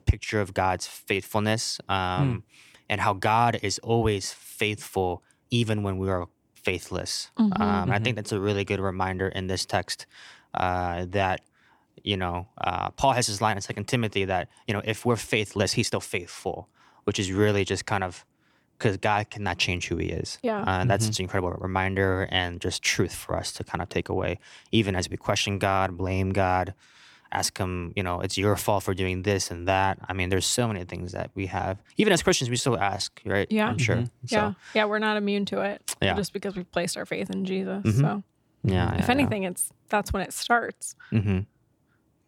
picture of God's faithfulness. Um, hmm. And how God is always faithful, even when we are faithless. Mm-hmm, um, mm-hmm. I think that's a really good reminder in this text uh, that you know uh, Paul has his line in Second Timothy that you know if we're faithless, He's still faithful, which is really just kind of because God cannot change who He is. Yeah, uh, that's mm-hmm. such an incredible reminder and just truth for us to kind of take away, even as we question God, blame God ask him, you know it's your fault for doing this and that i mean there's so many things that we have even as christians we still ask right yeah i'm sure mm-hmm. so. yeah yeah we're not immune to it yeah. just because we've placed our faith in jesus mm-hmm. so yeah if yeah, anything yeah. it's that's when it starts mm-hmm.